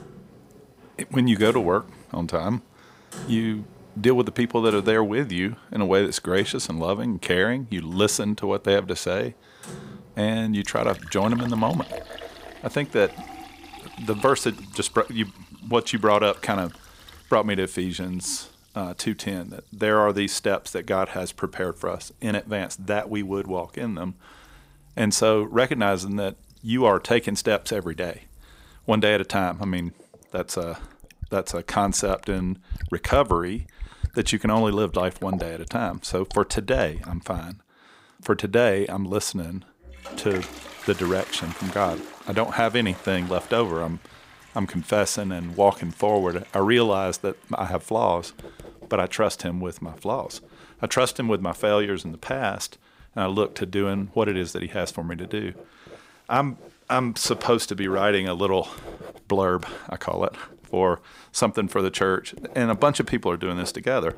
When you go to work on time, you deal with the people that are there with you in a way that's gracious and loving and caring. You listen to what they have to say and you try to join them in the moment. I think that the verse that just brought you what you brought up kind of brought me to Ephesians. Uh, 210, that there are these steps that God has prepared for us in advance that we would walk in them. And so recognizing that you are taking steps every day, one day at a time. I mean, that's a, that's a concept in recovery that you can only live life one day at a time. So for today, I'm fine. For today, I'm listening to the direction from God. I don't have anything left over. I'm, I'm confessing and walking forward. I realize that I have flaws. But I trust him with my flaws. I trust him with my failures in the past, and I look to doing what it is that he has for me to do. I'm, I'm supposed to be writing a little blurb, I call it, for something for the church, and a bunch of people are doing this together.